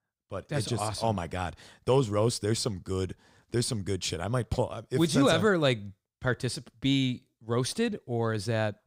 But that's just. Awesome. Oh my god, those roasts. There's some good. There's some good shit. I might pull up. Would you ever a, like? Particip be roasted, or is that